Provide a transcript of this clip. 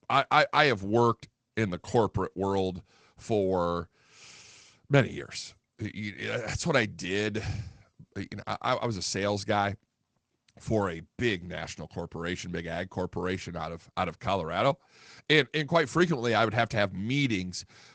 I I have worked in the corporate world for many years. That's what I did. You know, I, I was a sales guy for a big national corporation, big ag corporation out of out of Colorado, and and quite frequently I would have to have meetings